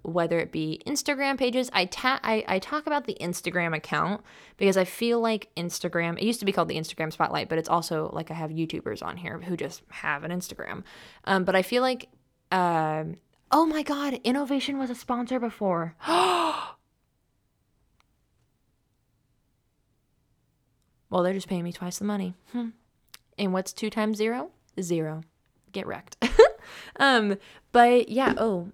whether it be Instagram pages I ta- I I talk about the Instagram account because I feel like Instagram it used to be called the Instagram spotlight but it's also like I have YouTubers on here who just have an Instagram um but I feel like um uh, oh my god innovation was a sponsor before well they're just paying me twice the money hmm and what's two times zero? Zero. Get wrecked. um, but yeah, oh.